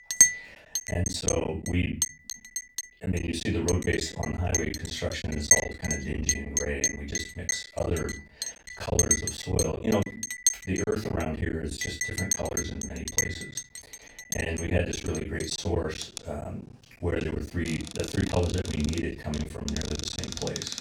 And so we, I mean, you see the road base on the highway construction, and it's all kind of dingy and gray. And we just mix other colors of soil. You know, the earth around here is just different colors in many places. And we had this really great source. Um, where there were three the three colors that we needed coming from nearly the same place